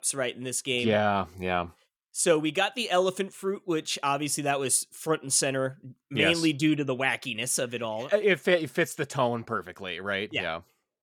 right in this game. Yeah, yeah. So we got the elephant fruit, which obviously that was front and center, mainly yes. due to the wackiness of it all. It, it fits the tone perfectly, right? Yeah, yeah. It